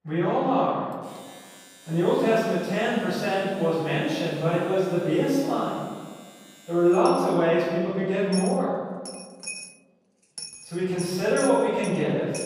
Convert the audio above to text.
We all are. In the Old Testament, 10% was mentioned, but it was the baseline. There were lots of ways people could give more. So we consider what we can give.